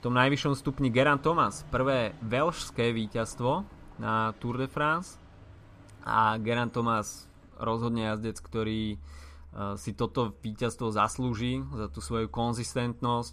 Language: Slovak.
tom najvyššom stupni Geran Thomas, prvé veľšské víťazstvo na Tour de France a Geran Thomas rozhodne jazdec, ktorý si toto víťazstvo zaslúži za tú svoju